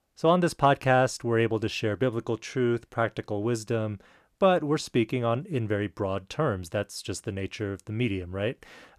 so on this podcast we're able to share biblical truth practical wisdom but we're speaking on in very broad terms that's just the nature of the medium right